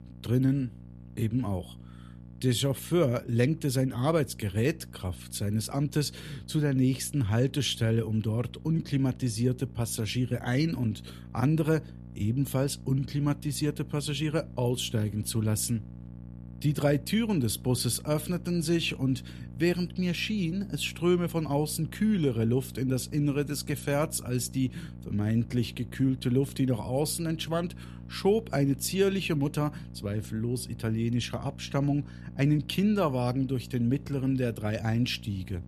drinnen eben auch. Der Chauffeur lenkte sein Arbeitsgerät, Kraft seines Amtes, zu der nächsten Haltestelle, um dort unklimatisierte Passagiere ein und andere ebenfalls unklimatisierte Passagiere aussteigen zu lassen. Die drei Türen des Busses öffneten sich, und während mir schien, es ströme von außen kühlere Luft in das Innere des Gefährts als die vermeintlich gekühlte Luft, die nach außen entschwand, schob eine zierliche Mutter, zweifellos italienischer Abstammung, einen Kinderwagen durch den mittleren der drei Einstiege.